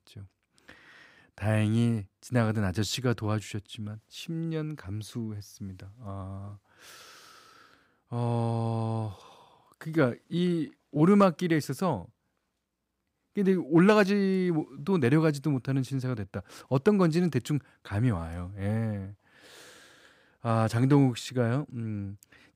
다행히 지나가던 아저씨가 도와주셨지만 10년 감수했습니다 어... 어... 그러니까 이... 오르막길에 있어서, 근데 올라가지도, 내려가지도 못하는 신세가 됐다. 어떤 건지는 대충 감이 와요. 예. 아, 장동욱 씨가요? 음,